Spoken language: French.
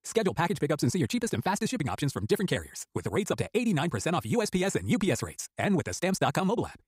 Schedule package pickups and see your cheapest and fastest shipping options from different carriers. With rates up to 89% off USPS and UPS rates. And with the Stamps.com mobile app,